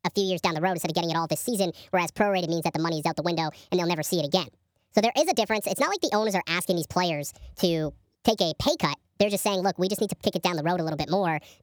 a few years down the road instead of getting it all this season whereas prorated means that the money is out the window and they'll never see it again. So there is a difference. It's not like the owners are asking these players to take a pay cut. They're just saying, "Look, we just need to kick it down the road a little bit more